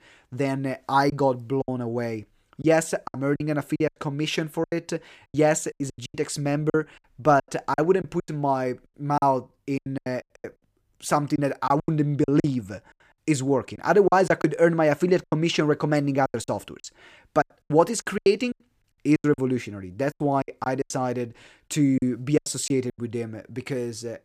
then I got blown away yes i'm earning an affiliate commission for it yes is a gtex member but i wouldn't put my mouth in uh, uh, something that i wouldn't believe is working otherwise i could earn my affiliate commission recommending other softwares but what is creating is revolutionary that's why i decided to be associated with them because uh,